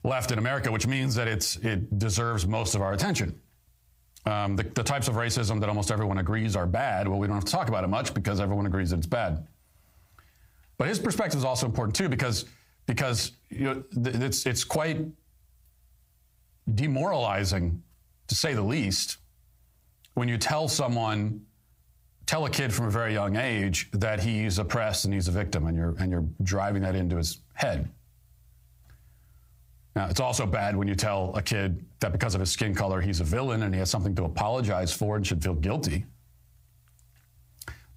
left in America, which means that it's it deserves most of our attention. Um, the, the types of racism that almost everyone agrees are bad. Well, we don't have to talk about it much because everyone agrees that it's bad. But his perspective is also important too because. Because you know, it's, it's quite demoralizing, to say the least, when you tell someone, tell a kid from a very young age that he's oppressed and he's a victim, and you're and you're driving that into his head. Now it's also bad when you tell a kid that because of his skin color he's a villain and he has something to apologize for and should feel guilty.